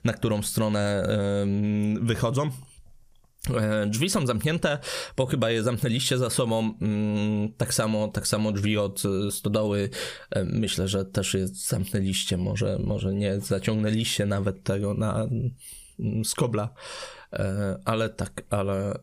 na którą stronę e, wychodzą. E, drzwi są zamknięte, bo chyba je zamknęliście za sobą. E, tak, samo, tak samo drzwi od stodoły. E, myślę, że też je zamknęliście. Może, może nie zaciągnęliście nawet tego na... Skobla, ale tak, ale,